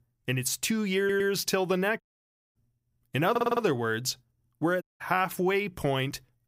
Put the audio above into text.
and it's two years till the next In other words, we're at halfway point